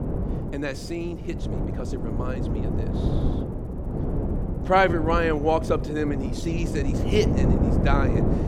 and that scene hits me because it reminds me of this private ryan walks up to them and he sees that he's hit and he's dying